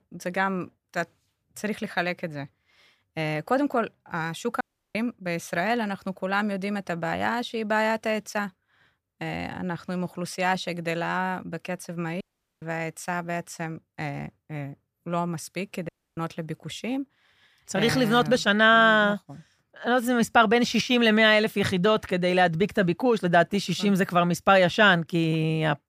זה גם, אתה צריך לחלק את זה. קודם כל, השוק המגורים בישראל, אנחנו כולם יודעים את הבעיה שהיא בעיית ההיצע. אנחנו עם אוכלוסייה שגדלה בקצב מהיר, וההיצע בעצם לא מספיק כדי לענות לביקושים. צריך yeah. לבנות בשנה, אני לא יודעת אם מספר בין 60 ל-100 אלף יחידות כדי להדביק את הביקוש, לדעתי 60 okay. זה כבר מספר ישן, כי